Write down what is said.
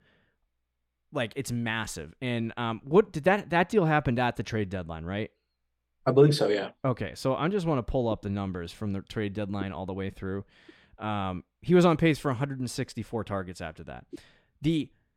like it's massive. And um, what did that that deal happened at the trade deadline, right? I believe so. Yeah. Okay. So i just want to pull up the numbers from the trade deadline all the way through. Um, he was on pace for 164 targets after that. The